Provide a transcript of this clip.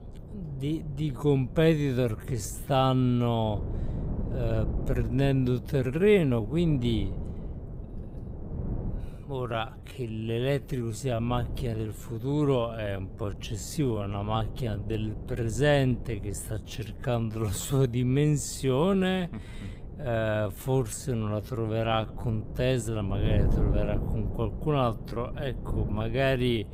di, di competitor che stanno eh, prendendo terreno, quindi ora che l'elettrico sia macchina del futuro è un po' eccessivo, è una macchina del presente che sta cercando la sua dimensione, eh, forse non la troverà con Tesla, magari la troverà con qualcun altro, ecco, magari.